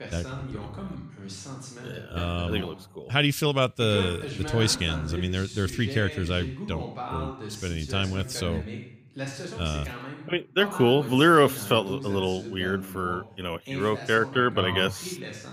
that could be pretty rad. Yeah, um, I think it looks cool. How do you feel about the the toy skins? I mean, there there are three characters I don't really spend any time with. So, uh I mean, they're cool. Valero felt a little weird for you know a hero character, but mm-hmm. I guess